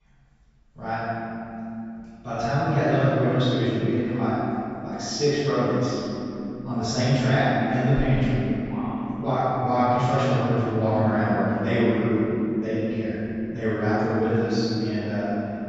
right by the time we got done with the rodent exclusion we had caught like six rodents on the same trap in the pantry wow while while construction workers were walking around working they were they didn't care they were out there with us and uh